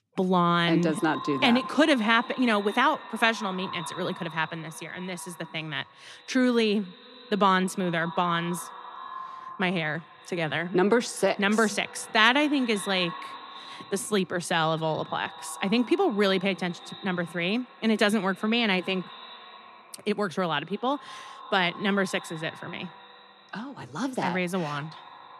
blonde. It does not do that. And it could have happened, you know, without professional maintenance, it really could have happened this year. And this is the thing that truly the Bond Smoother bonds my hair together. Number six. Number six. That I think is like the sleeper cell of Olaplex. I think people really pay attention to number three, and it doesn't work for me. And I think. It works for a lot of people, but number six is it for me. Oh, I love that. I raise a wand.